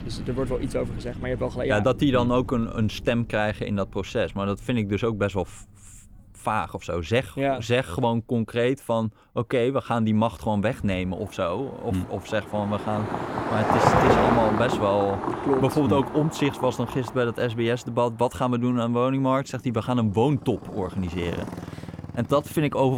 Dus er wordt wel iets over gezegd, maar je hebt wel gelijk. Ja, ja, dat die dan ja. ook een, een stem krijgen in dat proces, maar dat vind ik dus ook best wel f- f- vaag of zo. Zeg, ja. zeg gewoon concreet van: oké, okay, we gaan die macht gewoon wegnemen of zo. Of, ja. of zeg van: we gaan. Maar het is, het is allemaal best wel... Klopt, bijvoorbeeld nee. ook Omtzicht was dan gisteren bij dat SBS-debat... wat gaan we doen aan woningmarkt? Zegt hij, we gaan een woontop organiseren. En dat vind ik